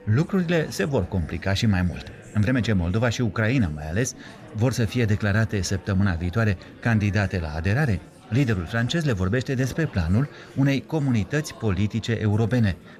lucrurile se vor complica și mai mult. În vreme ce Moldova și Ucraina, mai ales, vor să fie declarate săptămâna viitoare candidate la aderare Liderul francez le vorbește despre planul unei comunități politice europene,